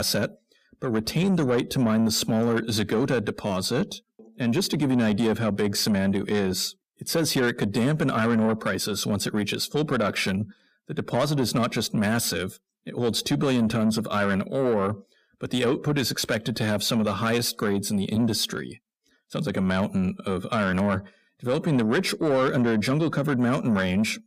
but retained the right to mine the smaller Zagota deposit. And just to give you an idea of how big Samandu is, it says here it could dampen iron ore prices once it reaches full production. The deposit is not just massive. It holds two billion tons of iron ore, but the output is expected to have some of the highest grades in the industry. Sounds like a mountain of iron ore. Developing the rich ore under a jungle covered mountain range